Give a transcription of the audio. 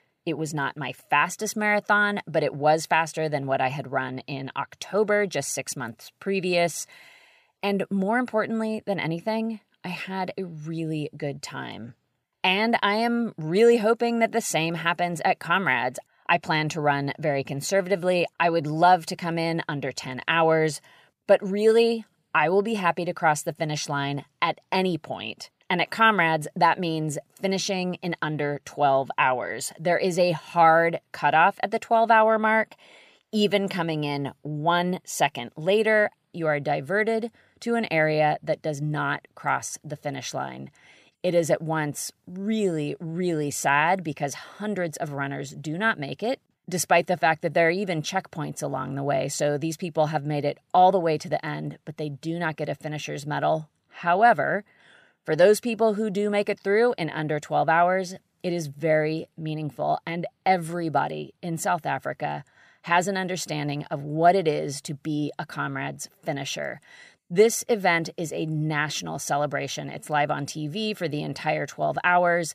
It was not my fastest marathon, but it was faster than what I had run in October, just six months previous. And more importantly than anything, I had a really good time. And I am really hoping that the same happens at Comrades. I plan to run very conservatively. I would love to come in under 10 hours, but really, I will be happy to cross the finish line at any point. And at Comrades, that means finishing in under 12 hours. There is a hard cutoff at the 12 hour mark. Even coming in one second later, you are diverted. To an area that does not cross the finish line. It is at once really, really sad because hundreds of runners do not make it, despite the fact that there are even checkpoints along the way. So these people have made it all the way to the end, but they do not get a finisher's medal. However, for those people who do make it through in under 12 hours, it is very meaningful. And everybody in South Africa has an understanding of what it is to be a comrade's finisher. This event is a national celebration. It's live on TV for the entire 12 hours.